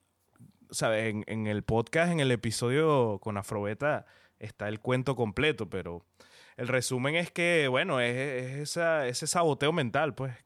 Sabes, en, en el podcast, en el episodio con Afrobeta está el cuento completo, pero el resumen es que, bueno, es, es esa, ese saboteo mental, pues,